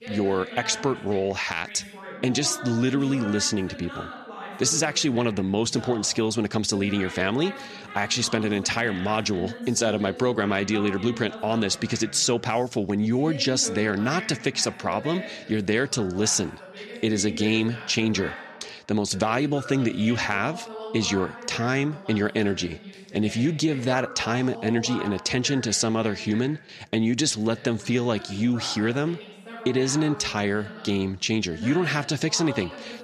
your expert role hat and just literally listening to people this is actually one of the most important skills when it comes to leading your family i actually spent an entire module inside of my program ideal leader blueprint on this because it's so powerful when you're just there not to fix a problem you're there to listen it is a game changer the most valuable thing that you have is your time and your energy. And if you give that time and energy and attention to some other human and you just let them feel like you hear them, it is an entire game changer. You don't have to fix anything.